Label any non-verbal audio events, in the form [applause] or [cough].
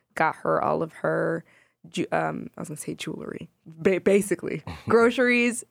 got her all of her. um, I was gonna say jewelry, basically [laughs] groceries.